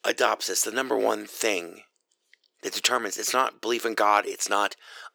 Adopts this, the number one thing that determines it's not belief in God, it's not